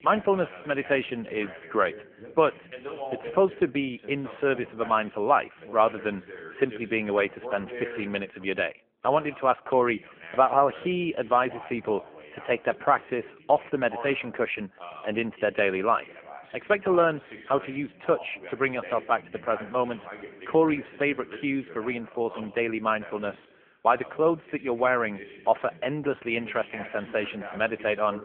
Mindfulness meditation is great, but it's supposed to be in service of a mindful life rather than simply being a way to spend 15 minutes of your day. I wanted to ask Corey about how he advises people to take their practice off the meditation cushion and into their daily life. I expect to learn how to use touch to bring yourself back to the present moment corey's favourite cues for reinforcing daily mindfulness why the clothes that you're wearing offer endlessly interesting sensations to meditate on